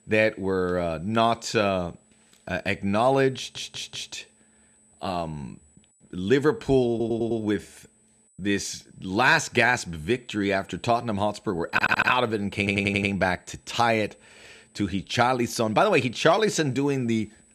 that were uh, not uh, uh, acknowledged um, Liverpool with this last gasp victory after Tottenham Hotspur were out of it and came back to tie it to He son. by the way He son doing the